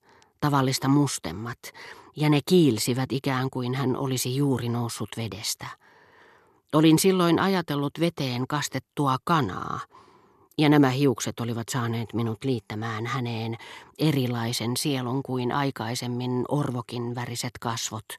tavallista mustemmat, ja ne kiilsivät ikään kuin hän olisi juuri noussut vedestä. Olin silloin ajatellut veteen kastettua kanaa, ja nämä hiukset olivat saaneet minut liittämään häneen erilaisen sielun kuin aikaisemmin Orvokin väriset kasvot